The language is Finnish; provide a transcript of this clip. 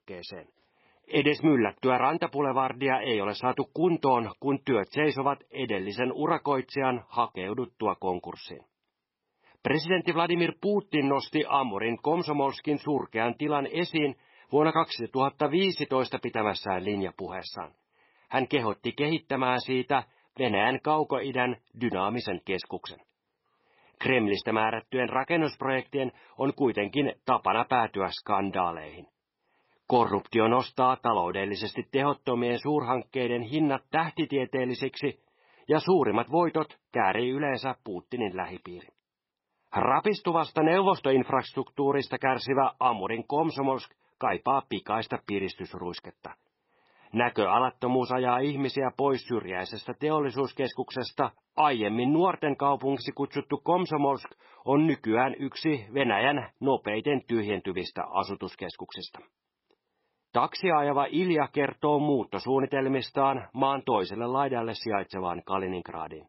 Edes myllättyä rantapulevardia ei ole saatu kuntoon, kun työt seisovat edellisen urakoitsijan hakeuduttua konkurssiin. Presidentti Vladimir Putin nosti Amorin Komsomolskin surkean tilan esiin vuonna 2015 pitämässään linjapuheessaan. Hän kehotti kehittämään siitä Venäjän kaukoidän dynaamisen keskuksen. Kremlistä määrättyjen rakennusprojektien on kuitenkin tapana päätyä skandaaleihin. Korruptio nostaa taloudellisesti tehottomien suurhankkeiden hinnat tähtitieteellisiksi ja suurimmat voitot käärii yleensä Putinin lähipiiri. Rapistuvasta neuvostoinfrastruktuurista kärsivä Amurin Komsomolsk kaipaa pikaista piristysruisketta. Näköalattomuus ajaa ihmisiä pois syrjäisestä teollisuuskeskuksesta. Aiemmin nuorten kaupungiksi kutsuttu Komsomolsk on nykyään yksi Venäjän nopeiten tyhjentyvistä asutuskeskuksista. Taksia ajava Ilja kertoo muuttosuunnitelmistaan maan toiselle laidalle sijaitsevaan Kaliningradin.